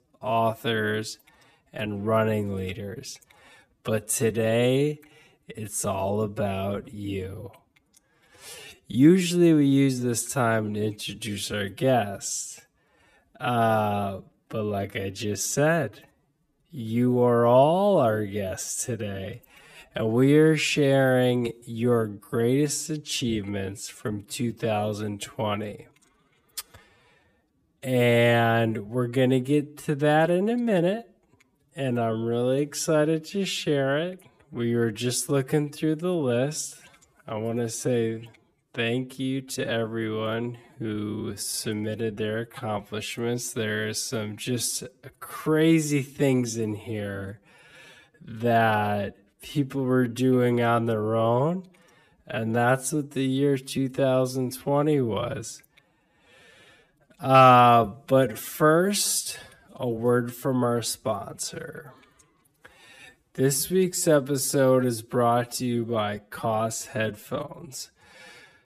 authors, and running leaders. But today, it's all about you. Usually, we use this time to introduce our guests. Uh, but like I just said, you are all our guests today. And we are sharing your greatest achievements from 2020. And we're gonna get to that in a minute. And I'm really excited to share it. We were just looking through the list. I want to say thank you to everyone who submitted their accomplishments. There are some just crazy things in here that people were doing on their own, and that's what the year 2020 was. Uh, but first, a word from our sponsor. This week's episode is brought to you by Koss headphones.